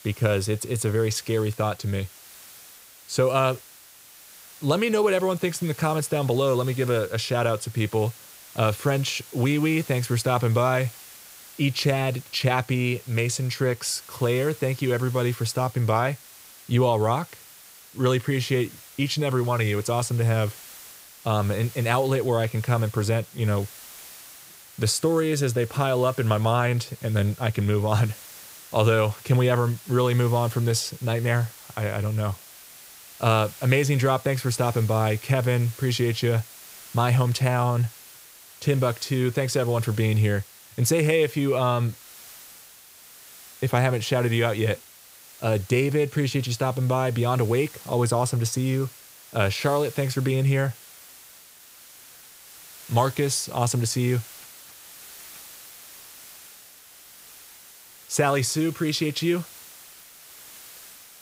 because it's it's a very scary thought to me so, uh, let me know what everyone thinks in the comments down below. Let me give a, a shout out to people: uh, French, Wee oui Wee, oui, thanks for stopping by. E. Chad, Chappy, Mason, Tricks, Claire, thank you everybody for stopping by. You all rock. Really appreciate each and every one of you. It's awesome to have um an, an outlet where I can come and present, you know, the stories as they pile up in my mind, and then I can move on. Although, can we ever really move on from this nightmare? I, I don't know. Uh amazing drop, thanks for stopping by. Kevin, appreciate you. My hometown. Timbuktu. Thanks to everyone for being here. And say hey if you um if I haven't shouted you out yet. Uh David, appreciate you stopping by. Beyond Awake, always awesome to see you. Uh Charlotte, thanks for being here. Marcus, awesome to see you. Sally Sue, appreciate you.